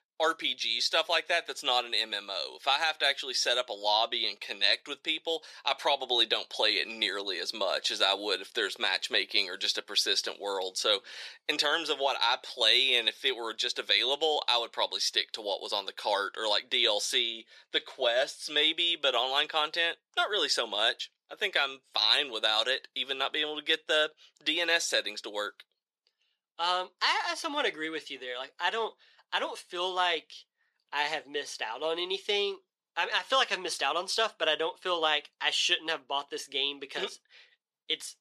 rpg stuff like that that's not an mmo if i have to actually set up a lobby and connect with people i probably don't play it nearly as much as i would if there's matchmaking or just a persistent world so in terms of what i play and if it were just available i would probably stick to what was on the cart or like dlc the quests maybe but online content not really so much i think i'm fine without it even not being able to get the dns settings to work um i, I somewhat agree with you there like i don't I don't feel like I have missed out on anything. I, mean, I feel like I've missed out on stuff, but I don't feel like I shouldn't have bought this game because mm-hmm. it's